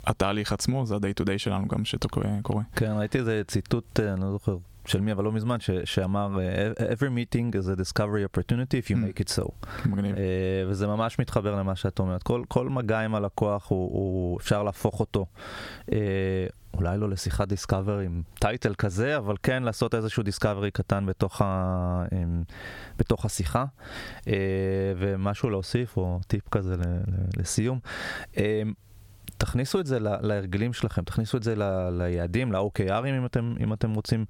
התהליך עצמו, זה ה-day to day שלנו גם שאתה קורא. קורא. כן, ראיתי איזה ציטוט, אני לא זוכר, של מי, אבל לא מזמן, ש- שאמר, Every meeting is a discovery opportunity if you mm. make it so. מגניב. וזה ממש מתחבר למה שאת אומרת. כל, כל מגע עם הלקוח, הוא, הוא אפשר להפוך אותו אולי לא לשיחת דיסקאבר עם טייטל כזה, אבל כן לעשות איזשהו דיסקאברי קטן בתוך, ה... בתוך השיחה. ומשהו להוסיף או טיפ כזה לסיום. תכניסו את זה להרגלים שלכם, תכניסו את זה ל- ליעדים, ל-OKRים אם, אם אתם רוצים.